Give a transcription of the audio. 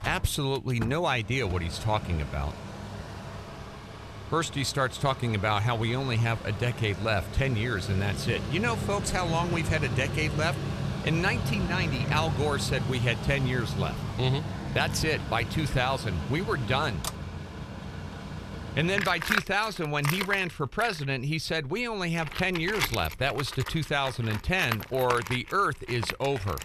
absolutely no idea what he's talking about. First, he starts talking about how we only have a decade left, 10 years, and that's it. You know, folks, how long we've had a decade left. In 1990, Al Gore said we had 10 years left. Mm-hmm. That's it. By 2000, we were done. And then by 2000, when he ran for president, he said, We only have 10 years left. That was to 2010, or the Earth is over.